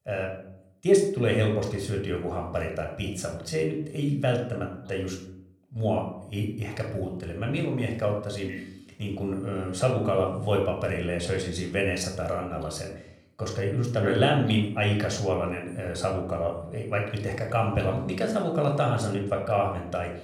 tietysti tulee helposti syötyä joku hamppari tai pizza, mutta se ei nyt ei välttämättä just mua ei ehkä puuttele. Mä mieluummin ehkä ottaisin niin kuin savukala voipaperille ja söisin siinä veneessä tai rannalla sen, koska just tämmöinen lämmin, aika suolainen savukala, vaikka nyt ehkä kampela, mutta mikä savukala tahansa nyt, vaikka kahven tai,